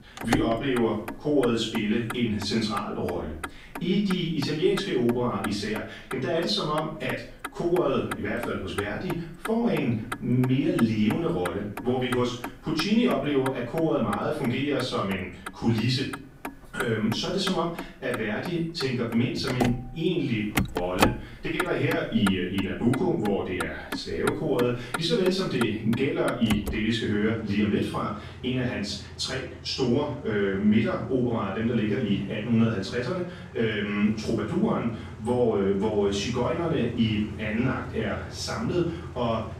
vi oplever koret spille en central rolle. I de italienske operer især, jamen der er det som om, at koret, i hvert fald hos Verdi, får en mere levende rolle, hvor vi hos Puccini oplever, at koret meget fungerer som en kulisse. Så er det som om, at Verdi tænker dem ind som en egentlig Role. Det gælder her i, i, Nabucco, hvor det er slavekoret, lige som det gælder i det, vi skal høre lige om lidt fra en af hans tre store øh, midteroperer, dem der ligger i 1850'erne, øh, hvor, øh, hvor i anden akt er samlet og